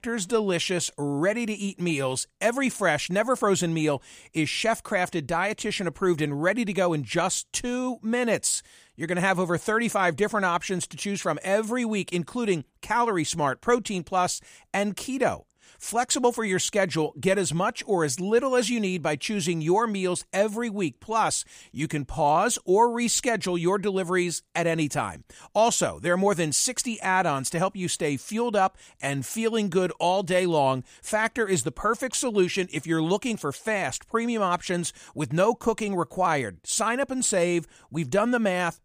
delicious, ready to eat meals. Every fresh, never frozen meal is chef crafted, dietitian approved, and ready to go in just two minutes. You're going to have over 35 different options to choose from every week, including Calorie Smart, Protein Plus, and Keto. Flexible for your schedule, get as much or as little as you need by choosing your meals every week. Plus, you can pause or reschedule your deliveries at any time. Also, there are more than 60 add ons to help you stay fueled up and feeling good all day long. Factor is the perfect solution if you're looking for fast, premium options with no cooking required. Sign up and save. We've done the math.